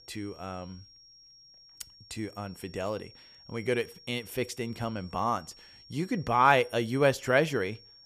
to um, to on fidelity, and we go to f- fixed income and bonds. You could buy a U.S. Treasury